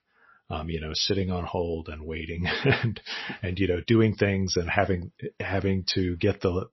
Um, you know, sitting on hold and waiting and and you know, doing things and having having to get the